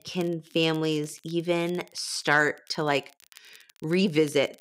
can families even start to like revisit